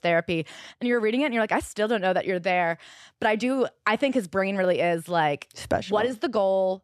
therapy and you're reading it and you're like, I still don't know that you're there. But I do, I think his brain really is like, special. what is the goal?